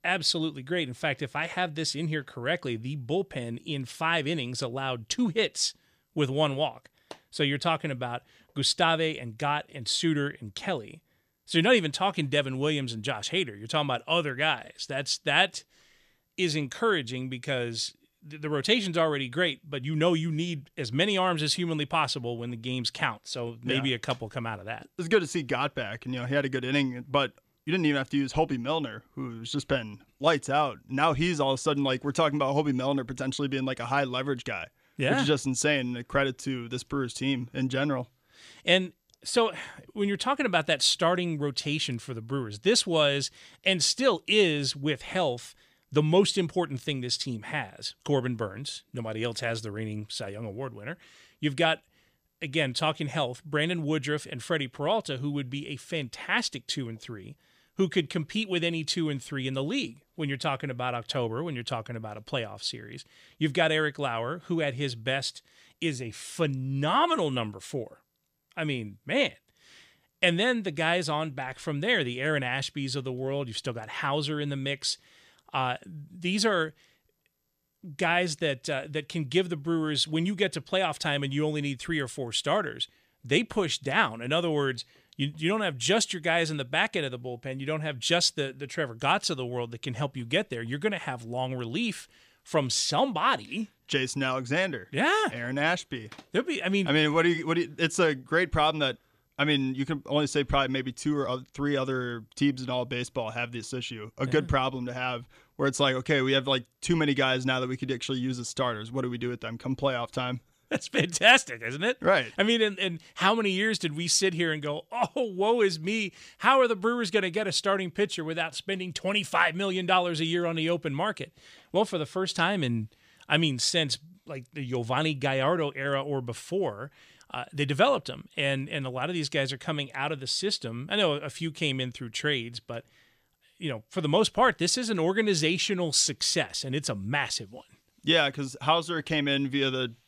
absolutely great. In fact, if I have this in here correctly, the bullpen in five innings allowed two hits with one walk. So you're talking about Gustave and Gott and Suter and Kelly. So you're not even talking Devin Williams and Josh Hader. You're talking about other guys. That's that. Is encouraging because the rotation's already great, but you know you need as many arms as humanly possible when the games count. So maybe yeah. a couple come out of that. It's good to see Gott back, and you know he had a good inning, but you didn't even have to use Hopi Milner, who's just been lights out. Now he's all of a sudden like we're talking about Hobie Milner potentially being like a high leverage guy, yeah. which is just insane. And a credit to this Brewers team in general. And so when you're talking about that starting rotation for the Brewers, this was and still is with health. The most important thing this team has, Corbin Burns. Nobody else has the reigning Cy Young Award winner. You've got, again, talking health, Brandon Woodruff and Freddie Peralta, who would be a fantastic two and three, who could compete with any two and three in the league when you're talking about October, when you're talking about a playoff series. You've got Eric Lauer, who at his best is a phenomenal number four. I mean, man. And then the guys on back from there, the Aaron Ashby's of the world. You've still got Hauser in the mix. Uh, these are guys that uh, that can give the Brewers when you get to playoff time and you only need three or four starters. They push down. In other words, you, you don't have just your guys in the back end of the bullpen. You don't have just the, the Trevor Gotts of the world that can help you get there. You're going to have long relief from somebody. Jason Alexander. Yeah. Aaron Ashby. There'll be. I mean. I mean, what do you what do you, It's a great problem that. I mean, you can only say probably maybe two or other, three other teams in all of baseball have this issue. A yeah. good problem to have where it's like, okay, we have like too many guys now that we could actually use as starters. What do we do with them come playoff time? That's fantastic, isn't it? Right. I mean, and how many years did we sit here and go, oh, woe is me? How are the Brewers going to get a starting pitcher without spending $25 million a year on the open market? Well, for the first time in, I mean, since like the Giovanni Gallardo era or before, uh, they developed them, and, and a lot of these guys are coming out of the system. I know a few came in through trades, but you know, for the most part, this is an organizational success, and it's a massive one. Yeah, because Hauser came in via the